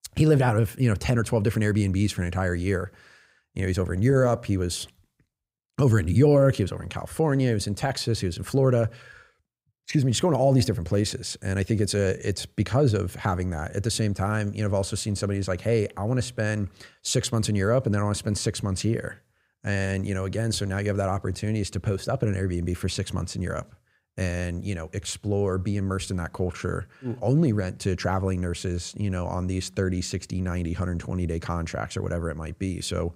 he lived out of you know 10 or 12 different airbnbs for an entire year you know he's over in europe he was over in new york he was over in california he was in texas he was in florida Excuse me, just going to all these different places. And I think it's a it's because of having that. At the same time, you know, I've also seen somebody who's like, hey, I want to spend six months in Europe and then I want to spend six months here. And, you know, again, so now you have that opportunity is to post up at an Airbnb for six months in Europe and, you know, explore, be immersed in that culture. Mm. Only rent to traveling nurses, you know, on these 30, 60, 90, 120 day contracts or whatever it might be. So